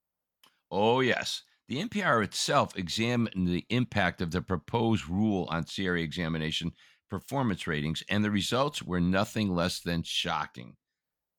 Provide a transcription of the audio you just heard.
Oh, yes. The NPR itself examined the impact of the proposed rule on CRE examination performance ratings, and the results were nothing less than shocking.